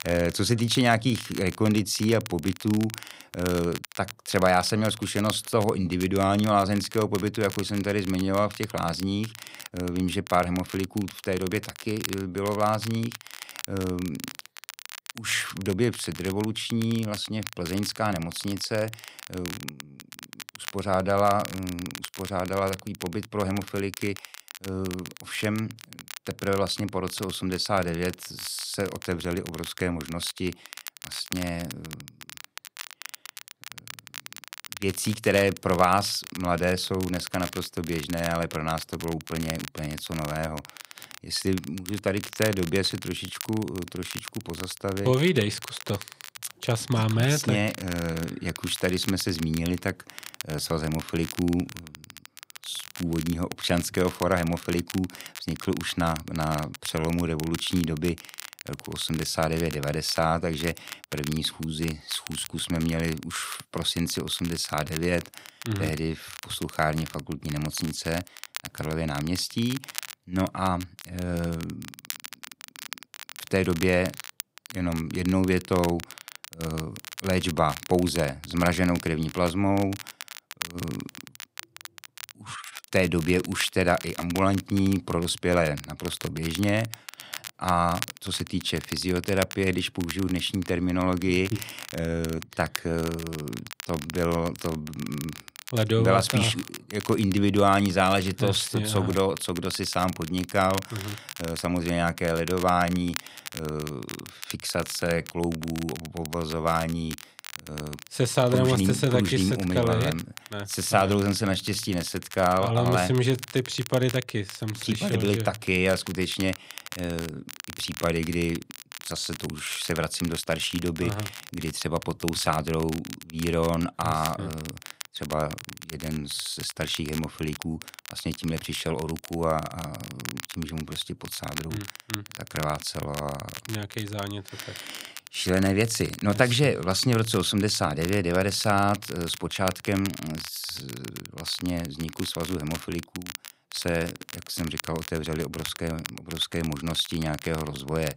Co se týče nějakých rekondicí a pobytů, tak třeba já jsem měl zkušenost z toho individuálního lázeňského pobytu, jako jsem tady zmiňoval, v těch lázních. Vím, že pár hemofiliků v té době taky bylo v lázních. Už v době předrevoluční, vlastně Plezeňská nemocnice uspořádala, uspořádala takový pobyt pro hemofiliky. Ovšem teprve vlastně po roce 89 se otevřely obrovské možnosti vlastně věcí, které pro vás mladé jsou dneska naprosto běžné, ale pro nás to bylo úplně, úplně něco nového. Jestli můžu tady k té době si trošičku, trošičku pozastavit. Povídej, zkus to. Čas máme. Tak vlastně, tak. jak už tady jsme se zmínili, tak sva z původního občanského fora hemofiliků, vznikly už na, na přelomu revoluční doby roku 89-90, takže první schůzi, schůzku jsme měli už v prosinci 89, mm-hmm. tehdy v posluchárně Fakultní nemocnice na Karlově náměstí. No a e, v té době jenom jednou větou, e, léčba pouze zmraženou krevní plazmou, e, v té době už teda i ambulantní, pro dospělé naprosto běžně. A co se týče fyzioterapie, když použiju dnešní terminologii, hmm. tak to bylo, to Ledovatá. byla spíš jako individuální záležitost, vlastně, co, kdo, co kdo si sám podnikal. Hmm. Samozřejmě nějaké ledování, fixace kloubů, obvazování, se, Sádrem, kružným, se, ne, se sádrou jste se taky setkali? Se sádrou jsem se naštěstí nesetkal. Ale, ale myslím, že ty případy taky jsem případy slyšel. byly že... taky a skutečně e, i případy, kdy, zase to už se vracím do starší doby, Aha. kdy třeba pod tou sádrou Víron a Jasně. třeba jeden ze starších hemofiliků vlastně tímhle přišel o ruku a, a tím, že mu prostě pod sádrou mm-hmm. zakrvácelo. Nějakej záně to, tak? Šílené věci. No yes. takže vlastně v roce 89-90 s počátkem z vlastně vzniku svazu hemofiliků se, jak jsem říkal, otevřely obrovské, obrovské možnosti nějakého rozvoje.